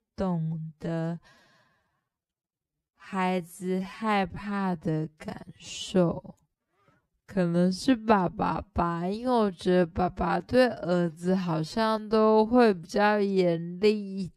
懂得孩子害怕的感受，可能是爸爸吧，因为我觉得爸爸对儿子好像都会比较严厉一